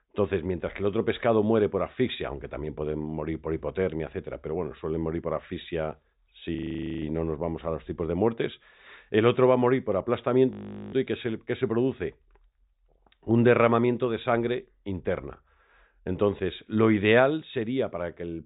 entonces, mientras que el otro pescado muere por asfixia, aunque también puede morir por hipotermia, etcétera, pero bueno, suelen morir por asfixia si no nos vamos a los tipos de muertes. El otro va a morir por aplastamiento y que se, que se produce un derramamiento de sangre interna. Entonces, lo ideal sería para que el,